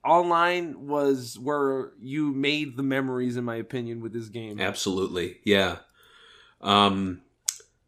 Online was where you made the memories, in my opinion, with this game. Absolutely, yeah. Um,